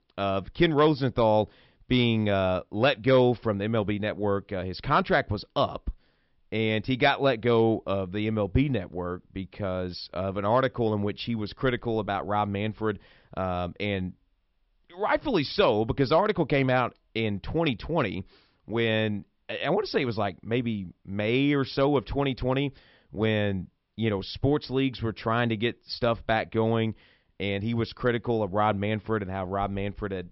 of Ken Rosenthal being uh, let go from the mlb network. Uh, his contract was up, and he got let go of the mlb network because of an article in which he was critical about rob manfred, um, and rightfully so, because the article came out in 2020, when, i want to say it was like maybe may or so of 2020, when, you know, sports leagues were trying to get stuff back going, and he was critical of rob manfred and how rob manfred had,